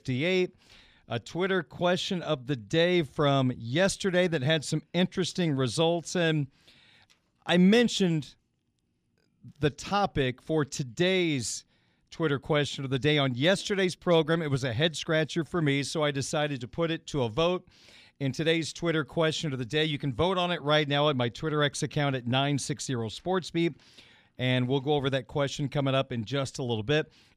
Eight. A Twitter question of the day from yesterday that had some interesting results, and I mentioned the topic for today's Twitter question of the day on yesterday's program. It was a head scratcher for me, so I decided to put it to a vote in today's Twitter question of the day. You can vote on it right now at my Twitter X account at nine six zero SportsBeat. And we'll go over that question coming up in just a little bit.